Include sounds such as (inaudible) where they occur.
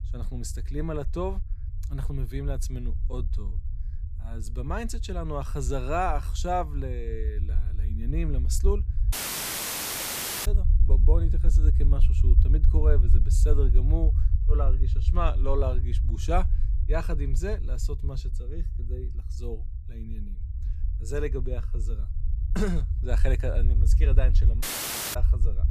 שאנחנו מסתכלים על הטוב, אנחנו מביאים לעצמנו עוד טוב. אז במיינדסט שלנו, החזרה עכשיו ל... לעניינים, למסלול, בסדר, בואו בוא נתייחס לזה כמשהו שהוא תמיד קורה, וזה בסדר גמור, לא להרגיש אשמה, לא להרגיש בושה. יחד עם זה, לעשות מה שצריך כדי לחזור לעניינים. אז זה לגבי החזרה. (coughs) זה החלק, אני מזכיר עדיין של המיינדסט, החזרה.